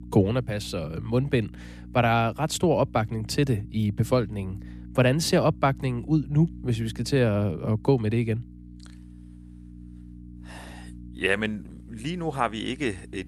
coronapass og mundbind, var der ret stor opbakning til det i befolkningen. Hvordan ser opbakningen ud nu, hvis vi skal til at, at gå med det igen? Ja, men lige nu har vi ikke